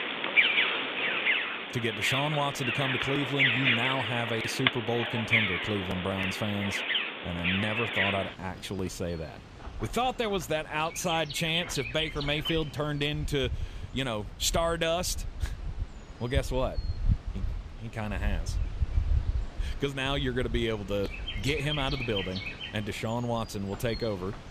To get Deshaun Watson to come to Cleveland, you now have a Super Bowl contender, Cleveland Browns fans. And I never thought I'd actually say that. We thought there was that outside chance if Baker Mayfield turned into, you know, stardust. Well, guess what? He, he kind of has. Because now you're going to be able to get him out of the building. And Deshaun Watson will take over,